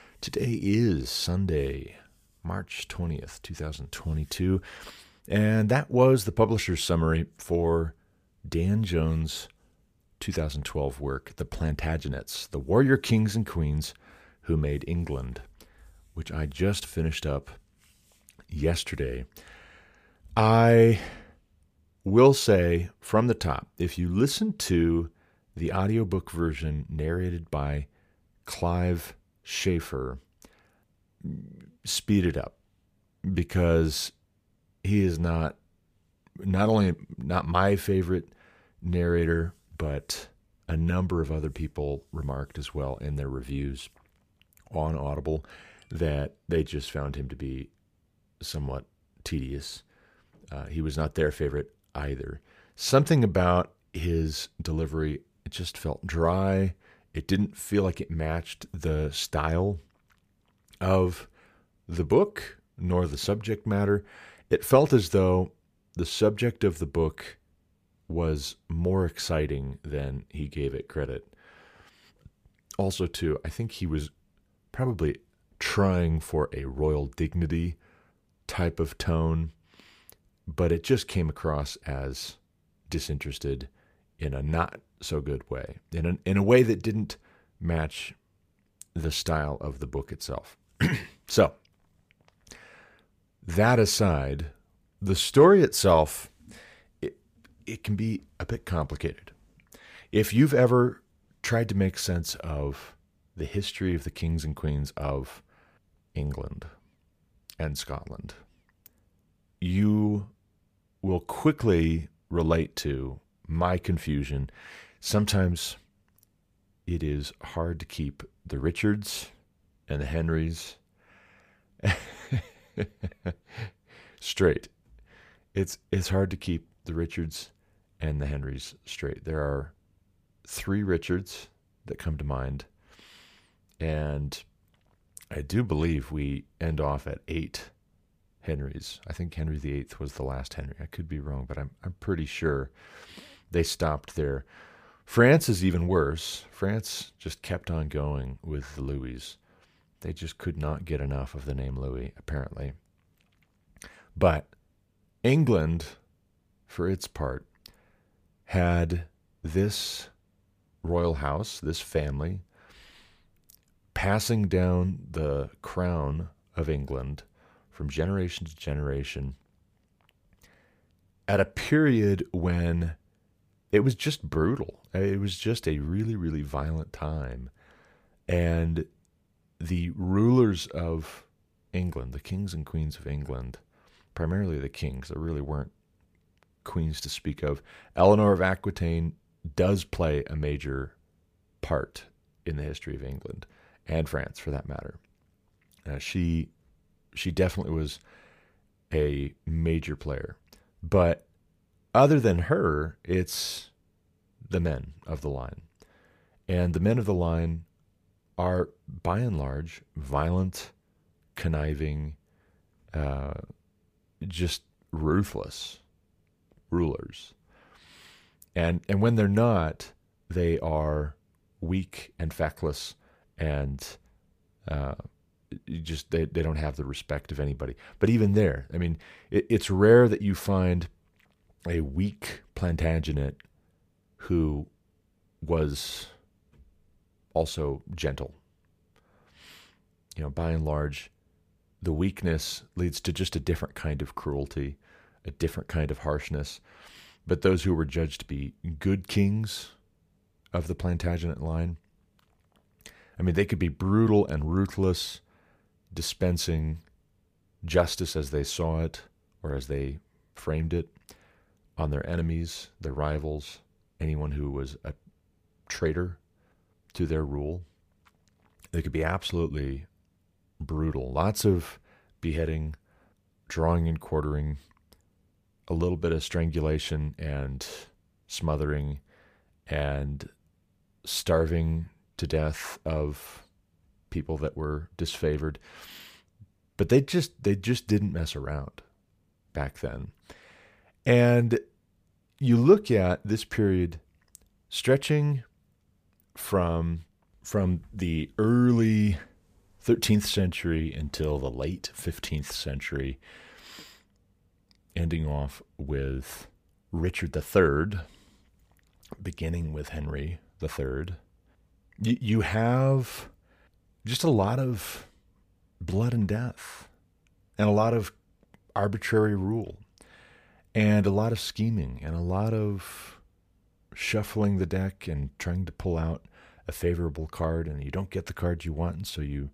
Today is Sunday, March 20th, 2022, and that was the publisher's summary for. Dan Jones' 2012 work, The Plantagenets, The Warrior Kings and Queens Who Made England, which I just finished up yesterday. I will say from the top if you listen to the audiobook version narrated by Clive Schaefer, speed it up because he is not, not only not my favorite, narrator but a number of other people remarked as well in their reviews on audible that they just found him to be somewhat tedious uh, he was not their favorite either something about his delivery it just felt dry it didn't feel like it matched the style of the book nor the subject matter it felt as though the subject of the book was more exciting than he gave it credit. Also, too, I think he was probably trying for a royal dignity type of tone, but it just came across as disinterested in a not so good way. in a, in a way that didn't match the style of the book itself. so, that aside, the story itself it can be a bit complicated if you've ever tried to make sense of the history of the kings and queens of England and Scotland you will quickly relate to my confusion sometimes it is hard to keep the richards and the henrys straight it's it's hard to keep the richards and the Henrys straight, there are three Richards that come to mind, and I do believe we end off at eight Henry's. I think Henry the was the last Henry. I could be wrong, but i'm I'm pretty sure they stopped there. France is even worse. France just kept on going with the Louis. They just could not get enough of the name Louis, apparently, but England, for its part. Had this royal house, this family, passing down the crown of England from generation to generation at a period when it was just brutal. It was just a really, really violent time. And the rulers of England, the kings and queens of England, primarily the kings, there really weren't. Queens to speak of. Eleanor of Aquitaine does play a major part in the history of England and France for that matter. Uh, she She definitely was a major player, but other than her, it's the men of the line. and the men of the line are by and large, violent, conniving, uh, just ruthless rulers and and when they're not they are weak and feckless and uh you just they, they don't have the respect of anybody but even there i mean it, it's rare that you find a weak plantagenet who was also gentle you know by and large the weakness leads to just a different kind of cruelty a different kind of harshness. But those who were judged to be good kings of the Plantagenet line, I mean, they could be brutal and ruthless, dispensing justice as they saw it or as they framed it on their enemies, their rivals, anyone who was a traitor to their rule. They could be absolutely brutal. Lots of beheading, drawing and quartering a little bit of strangulation and smothering and starving to death of people that were disfavored but they just they just didn't mess around back then and you look at this period stretching from from the early 13th century until the late 15th century Ending off with Richard the III, beginning with Henry the III, you have just a lot of blood and death, and a lot of arbitrary rule, and a lot of scheming, and a lot of shuffling the deck and trying to pull out a favorable card, and you don't get the card you want, and so you